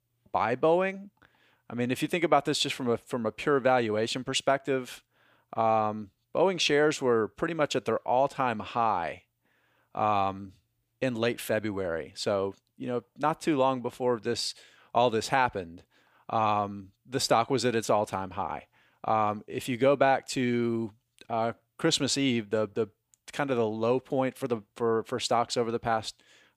buy Boeing. I mean, if you think about this just from a, from a pure valuation perspective, um, Boeing shares were pretty much at their all-time high um, in late February. So you know, not too long before this, all this happened, um, the stock was at its all-time high. Um, if you go back to uh, Christmas Eve the the kind of the low point for the for, for stocks over the past